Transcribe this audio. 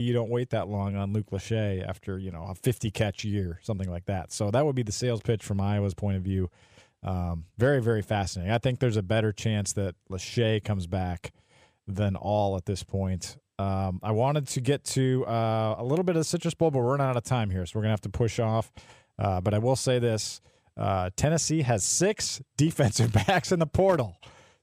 you don't wait that long on Luke Lachey after, you know, a 50 catch year, something like that. So that would be the sales pitch from Iowa's point of view. Um, very, very fascinating. I think there's a better chance that Lachey comes back than all at this point. Um, I wanted to get to uh, a little bit of the Citrus Bowl, but we're not out of time here. So we're going to have to push off. Uh, but I will say this. Uh, Tennessee has six defensive backs in the portal.